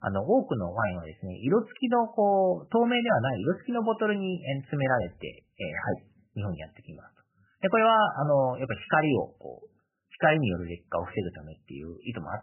あの、多くのワインはですね、色付きの、こう、透明ではない色付きのボトルに詰められて、はい、日本にやってきますと。で、これは、あの、やっぱり光をこう、光による劣化を防ぐためっていう意図もあ